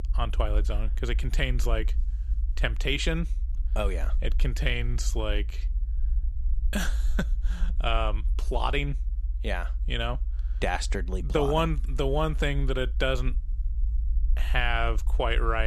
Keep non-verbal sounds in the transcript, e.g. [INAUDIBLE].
on Twilight Zone because it contains like temptation. Oh yeah. It contains like [LAUGHS] um, plotting. Yeah. You know? Dastardly. Plot. The one, the one thing that it doesn't have quite